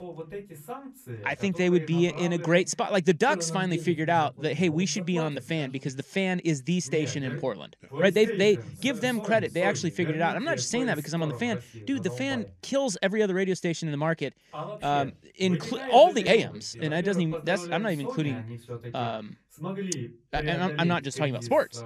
i think they would be in a great spot like the ducks finally figured out that hey we should be on the fan because the fan is the station in portland yeah. right they they give them credit they actually figured it out i'm not just saying that because i'm on the fan dude the fan kills every other radio station in the market um in cl- all the ams yeah. and i doesn't even that's i'm not even including um, and i'm not just talking about sports